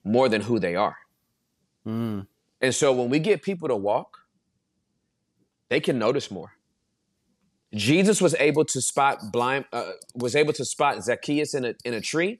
More than who they are. Mm. And so when we get people to walk, they can notice more. Jesus was able to spot, blind, uh, was able to spot Zacchaeus in a, in a tree